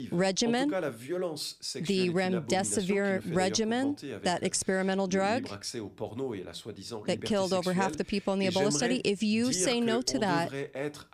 regimen, the remdesivir regimen, that experimental drug that killed over half the people in the Ebola study, if you say no to that,